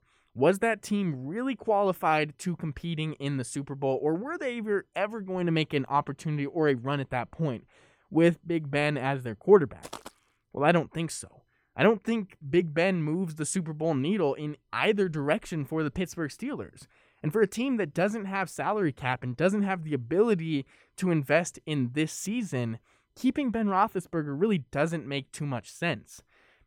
Was that team really qualified to competing in the Super Bowl, or were they ever going to make an opportunity or a run at that point with Big Ben as their quarterback? Well, I don't think so. I don't think Big Ben moves the Super Bowl needle in either direction for the Pittsburgh Steelers. And for a team that doesn't have salary cap and doesn't have the ability to invest in this season, keeping Ben Roethlisberger really doesn't make too much sense.